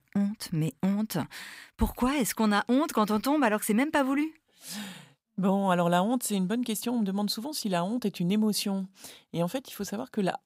honte, mais honte. Pourquoi est-ce qu'on a honte quand on tombe alors que c'est même pas voulu Bon, alors la honte, c'est une bonne question, on me demande souvent si la honte est une émotion. Et en fait, il faut savoir que la